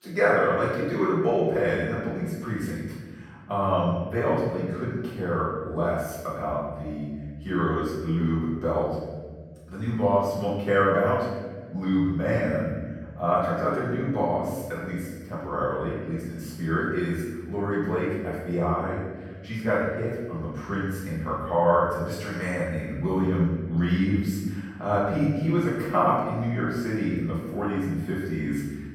together, like you do with a bullpen in a police precinct. Um, they ultimately couldn't care less about the hero's lube belt. The new boss won't care about lube man. Uh turns out their new boss, at least temporarily, at least in spirit, is Lori Blake, FBI. She's got a hit on the prince in her car. It's a mystery man named William Reeves. Uh, Pete, he was a cop in New York City in the 40s and 50s.